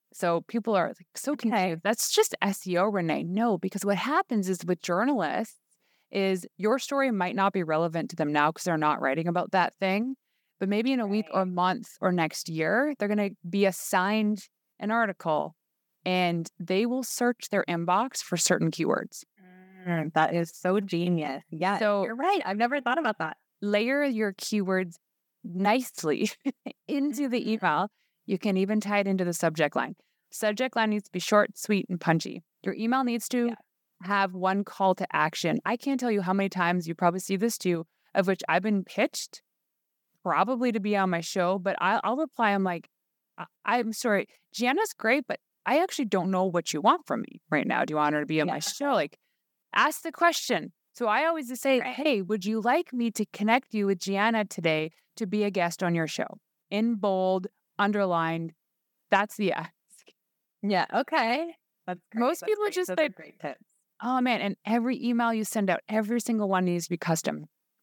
so people are like so confused. Okay. That's just SEO Renee. No, because what happens is with journalists is your story might not be relevant to them now because they're not writing about that thing. But maybe in a right. week or month or next year, they're gonna be assigned an article and they will search their inbox for certain keywords. Mm, that is so genius. Yeah. So you're right. I've never thought about that. Layer your keywords nicely into mm-hmm. the email. You can even tie it into the subject line. Subject line needs to be short, sweet, and punchy. Your email needs to yeah. have one call to action. I can't tell you how many times you probably see this too, of which I've been pitched probably to be on my show, but I'll, I'll reply. I'm like, I'm sorry, Gianna's great, but I actually don't know what you want from me right now. Do you want her to be on yeah. my show? Like, ask the question. So I always just say, right. Hey, would you like me to connect you with Gianna today to be a guest on your show in bold? underlined that's the ask yeah okay that's great. most that's people great. just that's like, great tips oh man and every email you send out every single one needs to be custom